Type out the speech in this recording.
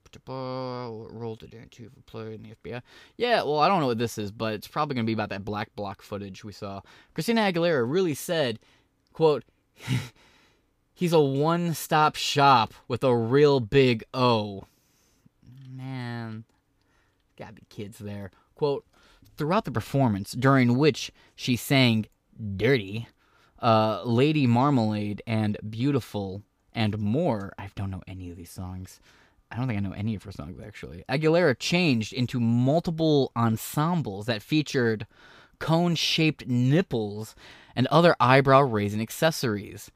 role did player play in the FBI? Yeah, well I don't know what this is, but it's probably gonna be about that black block footage we saw. Christina Aguilera really said, quote, He's a one stop shop with a real big O. Man. Gotta be kids there. Quote. Throughout the performance, during which she sang Dirty uh, lady marmalade and beautiful and more i don't know any of these songs i don't think i know any of her songs actually aguilera changed into multiple ensembles that featured cone-shaped nipples and other eyebrow-raising accessories